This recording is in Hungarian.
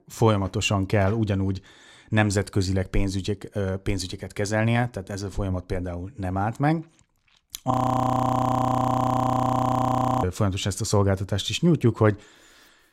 folyamatosan kell ugyanúgy nemzetközileg pénzügyek, pénzügyeket kezelnie, tehát ez a folyamat például nem állt meg. Amit folyamatosan ezt a szolgáltatást is nyújtjuk, hogy